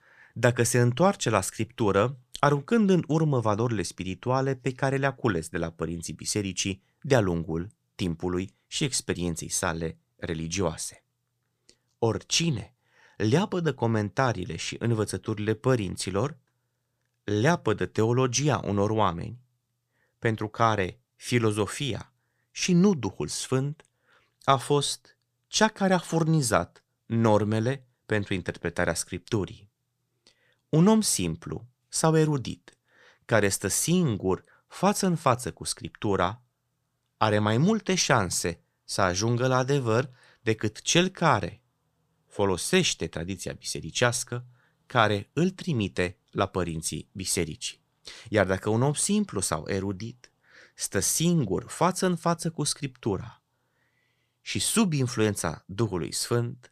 dacă se întoarce la scriptură, aruncând în urmă valorile spirituale pe care le-a cules de la părinții Bisericii de-a lungul timpului și experienței sale religioase. Oricine leapă de comentariile și învățăturile părinților, leapă de teologia unor oameni, pentru care filozofia și nu Duhul Sfânt a fost cea care a furnizat normele pentru interpretarea Scripturii. Un om simplu sau erudit, care stă singur față în față cu Scriptura, are mai multe șanse să ajungă la adevăr decât cel care folosește tradiția bisericească care îl trimite la părinții bisericii. Iar dacă un om simplu sau erudit stă singur față în față cu Scriptura și sub influența Duhului Sfânt,